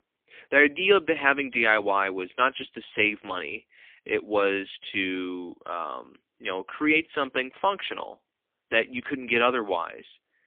the idea of having DIY was not just to save money. It was to um, you know, create something functional that you couldn't get otherwise.